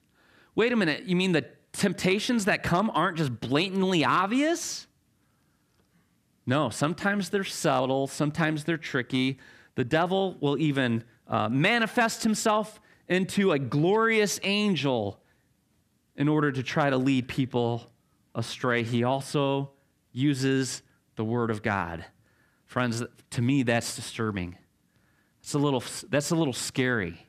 Wait a minute, you mean the temptations that come aren't just blatantly obvious? No, sometimes they're subtle, sometimes they're tricky. The devil will even uh, manifest himself into a glorious angel in order to try to lead people astray. He also uses the word of God. Friends, to me, that's disturbing. It's a little, that's a little scary.